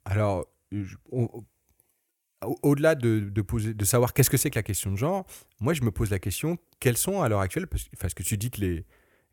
alors, je, au, au-delà de, de, poser, de savoir qu'est-ce que c'est que la question de genre, moi, je me pose la question, quelles sont à l'heure actuelle, parce que tu dis que les,